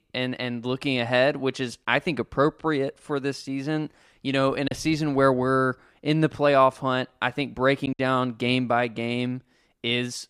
and, and looking ahead, which is, I think, appropriate for this season. You know, in a season where we're in the playoff hunt, I think breaking down game by game is